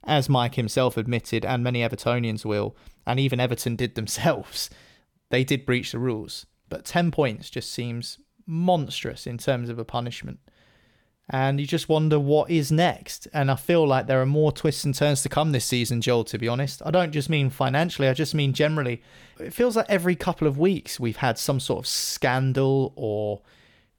as Mike himself admitted, and many Evertonians will, and even Everton did themselves, they did breach the rules. But 10 points just seems monstrous in terms of a punishment. And you just wonder what is next. And I feel like there are more twists and turns to come this season, Joel, to be honest. I don't just mean financially, I just mean generally. It feels like every couple of weeks we've had some sort of scandal or